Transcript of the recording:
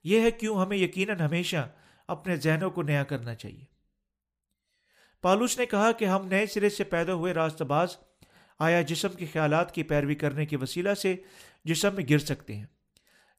یہ ہے کیوں ہمیں یقیناً ہمیشہ اپنے ذہنوں کو نیا کرنا چاہیے پالوس نے کہا کہ ہم نئے سرے سے پیدا ہوئے راست باز آیا جسم کے خیالات کی پیروی کرنے کے وسیلہ سے جسم میں گر سکتے ہیں